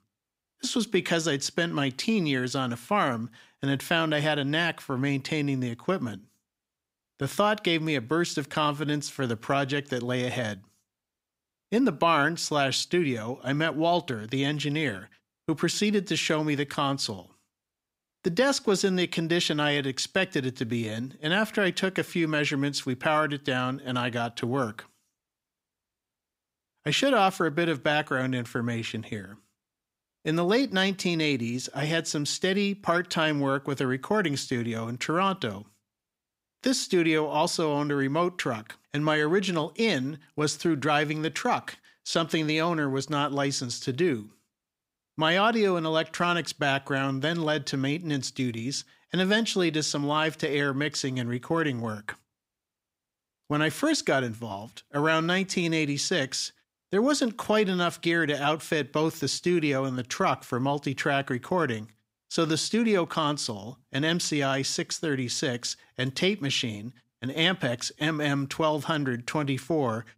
This was because I'd spent my teen years on a farm and had found I had a knack for maintaining the equipment. The thought gave me a burst of confidence for the project that lay ahead. In the barn/studio, I met Walter, the engineer, who proceeded to show me the console. The desk was in the condition I had expected it to be in, and after I took a few measurements, we powered it down and I got to work. I should offer a bit of background information here. In the late 1980s, I had some steady part time work with a recording studio in Toronto. This studio also owned a remote truck, and my original in was through driving the truck, something the owner was not licensed to do. My audio and electronics background then led to maintenance duties and eventually to some live to air mixing and recording work. When I first got involved, around 1986, there wasn't quite enough gear to outfit both the studio and the truck for multi track recording, so the studio console, an MCI 636, and tape machine, an Ampex MM1200